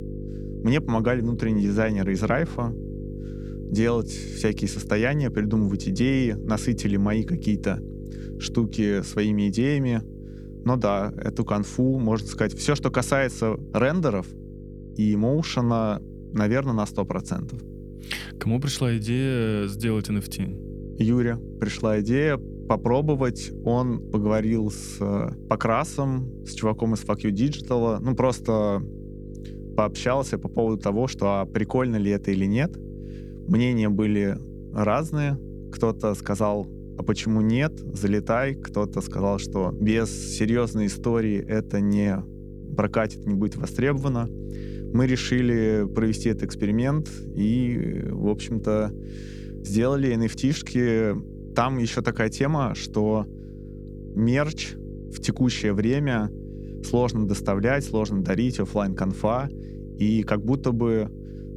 Мне помогали внутренние дизайнеры из Райфа делать всякие состояния, придумывать идеи, насытили мои какие-то штуки своими идеями. Ну да, эту конфу, можно сказать. Все, что касается рендеров и моушена, наверное, на 100%. Кому пришла идея сделать NFT? Юрия. пришла идея Попробовать. Он поговорил с ä, Покрасом, с чуваком из Fakiu Digital. Ну, просто пообщался по поводу того, что а, прикольно ли это или нет. Мнения были разные. Кто-то сказал, а почему нет, залетай. Кто-то сказал, что без серьезной истории это не прокатит, не будет востребовано. Мы решили провести этот эксперимент и, в общем-то, сделали NFT-шки там еще такая тема, что мерч в текущее время сложно доставлять, сложно дарить, офлайн конфа и как будто бы